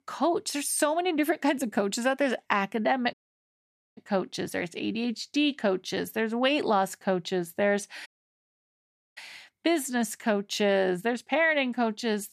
coach. There's so many different kinds of coaches out there. There's academic coaches. There's ADHD coaches. There's weight loss coaches. There's business coaches. There's parenting coaches.